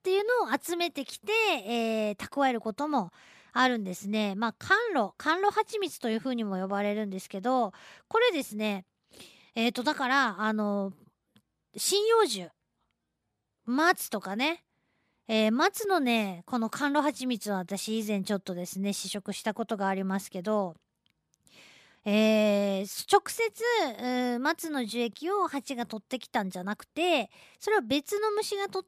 ていうのを集めてきて、えー、蓄えることもあるんですね。まぁ、あ、甘露、甘露蜂蜜というふうにも呼ばれるんですけど、これですね、えっ、ー、と、だから、あの、針葉樹、松とかね、えー、松のね、この甘露蜂蜜は私以前ちょっとですね、試食したことがありますけど、えー、直接ー、松の樹液を蜂が取ってきたんじゃなくて、それは別の虫が取